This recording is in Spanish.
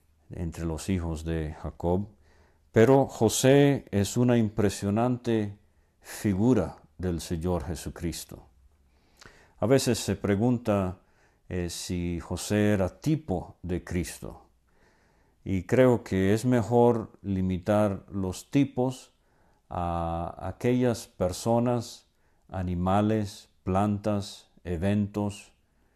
entre los hijos de Jacob. Pero José es una impresionante figura del Señor Jesucristo. A veces se pregunta eh, si José era tipo de Cristo. Y creo que es mejor limitar los tipos a aquellas personas, animales, plantas, eventos,